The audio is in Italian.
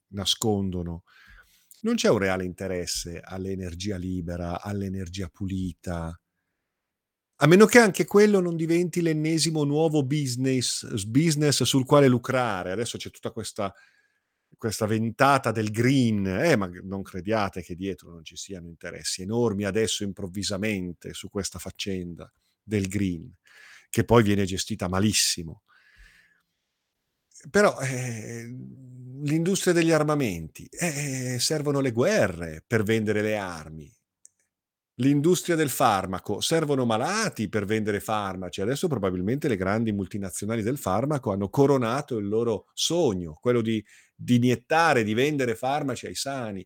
nascondono, non c'è un reale interesse all'energia libera, all'energia pulita. A meno che anche quello non diventi l'ennesimo nuovo business, business sul quale lucrare. Adesso c'è tutta questa, questa ventata del green, eh, ma non crediate che dietro non ci siano interessi enormi adesso improvvisamente su questa faccenda del green, che poi viene gestita malissimo. Però eh, l'industria degli armamenti, eh, servono le guerre per vendere le armi. L'industria del farmaco, servono malati per vendere farmaci. Adesso probabilmente le grandi multinazionali del farmaco hanno coronato il loro sogno, quello di, di iniettare, di vendere farmaci ai sani.